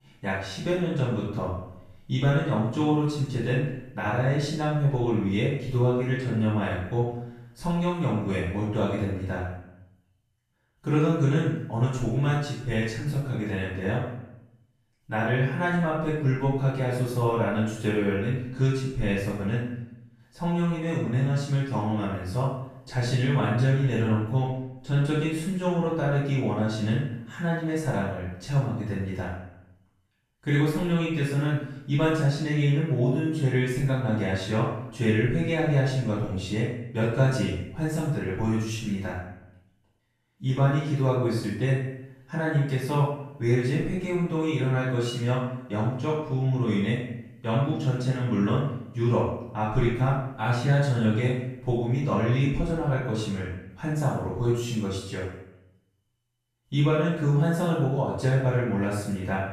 약 10여 년 전부터 이반은 영적으로 침체된 나라의 신앙 회복을 위해 기도하기를 전념하였고 성경 연구에 몰두하게 됩니다. 그러던 그는 어느 조그만 집회에 참석하게 되는데요. 나를 하나님 앞에 굴복하게 하소서 라는 주제로 열린 그 집회에서 그는 성령님의 운행하심을 경험하면서 자신을 완전히 내려놓고 전적인 순종으로 따르기 원하시는 하나님의 사랑을 체험하게 됩니다. 그리고 성령님께서는 이반 자신에게 있는 모든 죄를 생각나게 하시어 죄를 회개하게 하심과 동시에 몇 가지 환상들을 보여주십니다. 이반이 기도하고 있을 때 하나님께서 외일제 회개 운동이 일어날 것이며 영적 부흥으로 인해 영국 전체는 물론 유럽, 아프리카, 아시아 전역에 복음이 널리 퍼져 나갈 것임을. 환상으로 보여주신 것이죠. 이반은 그 환상을 보고 어찌할 바를 몰랐습니다.